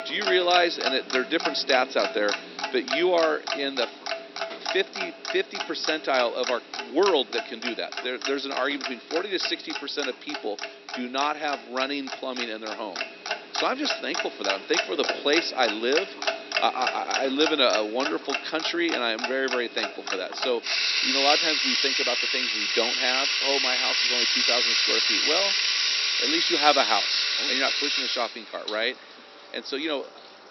do you realize? And there are different stats out there, but you are in the 50 50 percentile of our world that can do that. There's an argument between 40 to 60% of people do not have running plumbing in their home. So I'm just thankful for that. I'm thankful for the place I live. I I, I live in a wonderful country, and I am very, very thankful for that. So you know, a lot of times we think about the things we don't have. Oh, my house is only two thousand square feet. Well, at least you have a house, and you're not pushing a shopping cart, right? And so you know,